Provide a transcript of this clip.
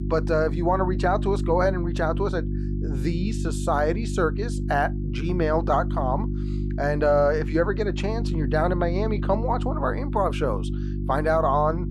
but uh, if you want to reach out to us go ahead and reach out to us at the society circus at gmail.com and uh, if you ever get a chance and you're down in miami come watch one of our improv shows find out on